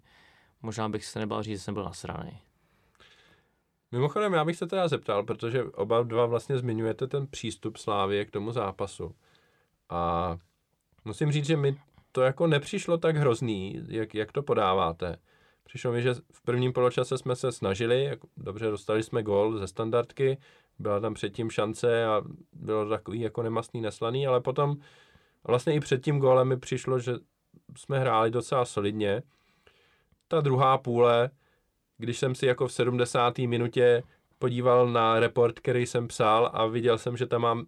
Možná bych se nebál říct, že jsem byl nasraný. Mimochodem, já bych se teda zeptal, protože oba dva vlastně zmiňujete ten přístup Slávy k tomu zápasu. A musím říct, že mi to jako nepřišlo tak hrozný, jak, jak to podáváte. Přišlo mi, že v prvním poločase jsme se snažili, dobře dostali jsme gol ze standardky, byla tam předtím šance a bylo takový jako nemastný, neslaný, ale potom vlastně i před tím gólem mi přišlo, že jsme hráli docela solidně. Ta druhá půle, když jsem si jako v 70. minutě podíval na report, který jsem psal a viděl jsem, že tam mám